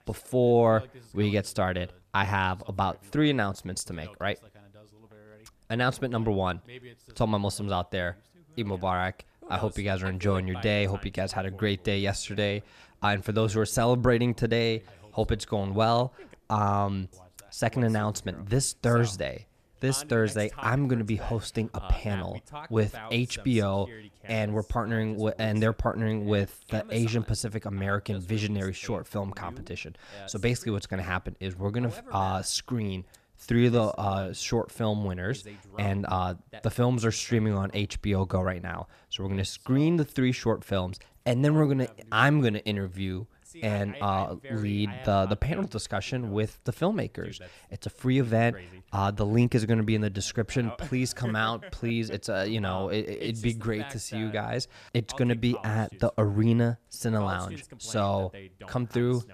Before we get started, I have about three announcements to make, right? Announcement number one to all my Muslims out there, Ibn Mubarak, I hope you guys are enjoying your day. Hope you guys had a great day yesterday. Uh, and for those who are celebrating today, hope it's going well. Um, second announcement this Thursday, this Thursday, I'm going to be hosting a panel with HBO, and we're partnering, with, and they're partnering with the Asian Pacific American Visionary Short Film Competition. So basically, what's going to happen is we're going to uh, screen three of the uh, short film winners, and uh, the films are streaming on HBO Go right now. So we're going to screen the three short films, and then we're going to, I'm going to interview and uh, lead the the panel discussion with the filmmakers. It's a free event. Uh, the link is going to be in the description. Please come out. Please, it's a, you know, it, it'd be great to see you guys. It's going to be at the Arena Cine Lounge. So come through